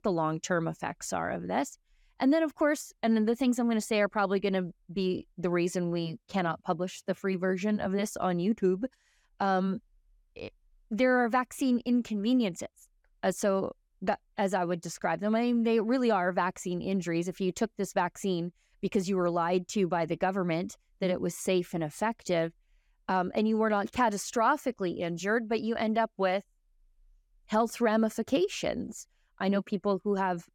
the long term effects are of this. And then, of course, and then the things I'm going to say are probably going to be the reason we cannot publish the free version of this on YouTube. Um, it, there are vaccine inconveniences. Uh, so, that, as I would describe them, I mean, they really are vaccine injuries. If you took this vaccine because you were lied to by the government that it was safe and effective, um, and you were not catastrophically injured, but you end up with health ramifications. I know people who have